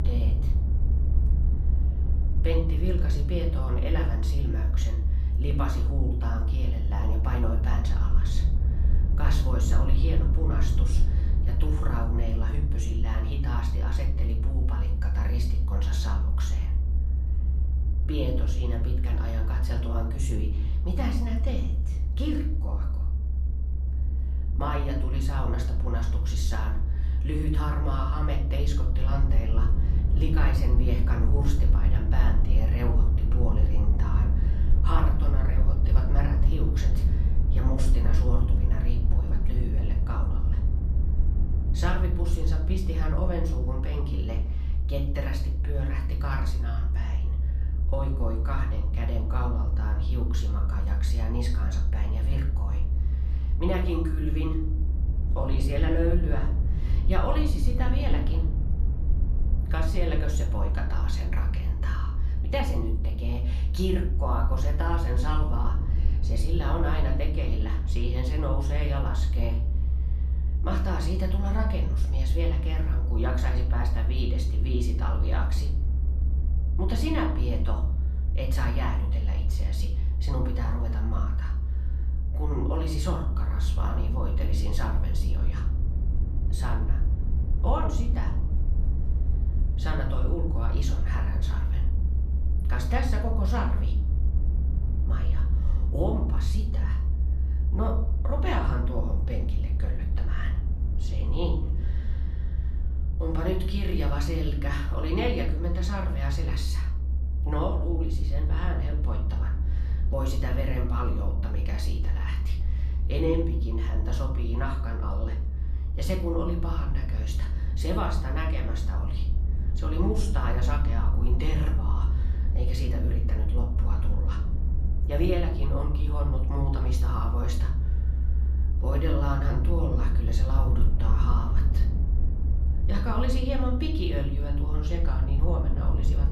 teet. Pentti vilkasi Pietoon elävän silmäyksen, lipasi huultaan kielellään ja painoi päänsä alas. Kasvoissa oli hieno punastus ja tuhrauneilla hyppysillään hitaasti asetteli puupalikkata ristikkonsa salvokseen. Pieto siinä pitkän ajan katseltuvan kysyi, mitä sinä teet, kirkkoako? Maija tuli saunasta punastuksissaan. Lyhyt harmaa hamette iskotti lanteilla. Likaisen viehkan hurstipaidan pääntie reuhotti puolirintaan. Hartona reuhottivat märät hiukset. Ja mustina suortuvina riippuivat lyhyelle kaulalle. Sarvipussinsa pisti hän oven suuhun penkille, ketterästi pyörähti karsinaan päin, oikoi kahden käden kaulaltaan hiuksimakajaksi ja niskaansa päin ja virkkoi: Minäkin kylvin, oli siellä löylyä, ja olisi sitä vieläkin. Kas sielläkö se poika taas sen rakentaa? Mitä se nyt tekee? Kirkkoaako se taas sen salvaa? Se sillä on aina tekeillä. Siihen se nousee ja laskee. Mahtaa siitä tulla rakennusmies vielä kerran, kun jaksaisi päästä viidesti viisi talviaksi. Mutta sinä, Pieto, et saa jäähdytellä itseäsi. Sinun pitää ruveta maata. Kun olisi sorkkarasvaa, niin voitelisin sarven sijoja. Sanna. On sitä. Sanna toi ulkoa ison härän sarven. Kas tässä koko sarvi? Maija, onpa sitä. No, rupeahan tuohon penkille köllöttämään. Se niin. Onpa nyt kirjava selkä. Oli neljäkymmentä sarvea selässä. No, luulisi sen vähän helpoittavan. Voi sitä veren paljoutta, mikä siitä lähti. Enempikin häntä sopii nahkan alle. Ja se kun oli pahan näköistä, se vasta näkemästä oli. Se oli mustaa ja sakeaa kuin tervaa, eikä siitä yrittänyt loppua tulla. Ja vieläkin on kihonnut muutamista haavoista. Voidellaanhan tuolla, kyllä se lauduttaa haavat. Jahka olisi hieman pikiöljyä tuohon sekaan, niin huomenna olisivat